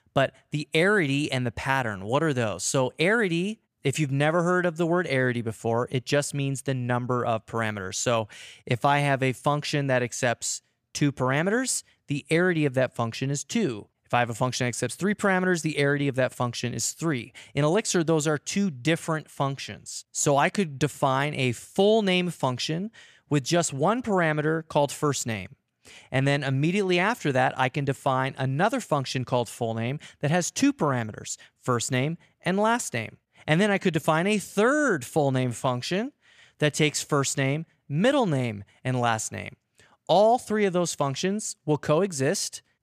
But the arity and the pattern, what are those? So, arity, if you've never heard of the word arity before, it just means the number of parameters. So, if I have a function that accepts two parameters, the arity of that function is two. If I have a function that accepts three parameters, the arity of that function is three. In Elixir, those are two different functions. So, I could define a full name function with just one parameter called first name. And then immediately after that, I can define another function called full name that has two parameters, first name and last name. And then I could define a third full name function that takes first name, middle name and last name. All three of those functions will coexist